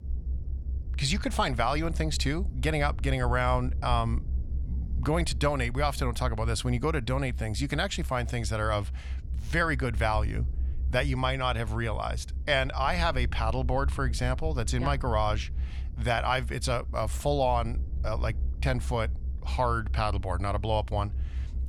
because you could find value in things too. Getting up, getting around, um, going to donate. We often don't talk about this. When you go to donate things, you can actually find things that are of very good value that you might not have realized. And I have a paddle board, for example, that's in yeah. my garage that I've it's a, a full on uh, like ten foot hard paddle board, not a blow up one.